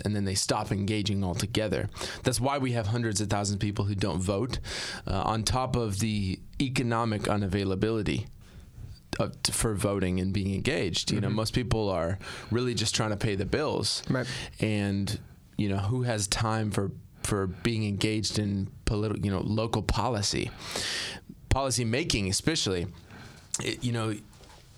and then they stop engaging altogether. That's why we have hundreds of thousands of people who don't vote, uh, on top of the economic unavailability for voting and being engaged you mm-hmm. know most people are really just trying to pay the bills Right. and you know who has time for for being engaged in political you know local policy policy making especially it, you know